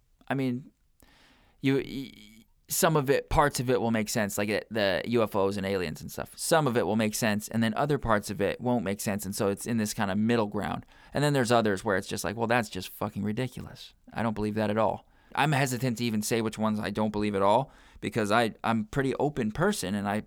I mean you, you some of it parts of it will make sense like it, the UFOs and aliens and stuff. Some of it will make sense and then other parts of it won't make sense and so it's in this kind of middle ground. And then there's others where it's just like, well that's just fucking ridiculous. I don't believe that at all. I'm hesitant to even say which ones I don't believe at all because I, I'm a pretty open person and I,